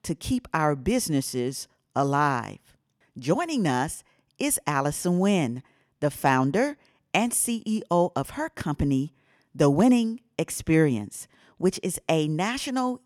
to keep our businesses alive. Joining us is Alison Wynn, the founder and CEO of her company, The Winning Experience, which is a national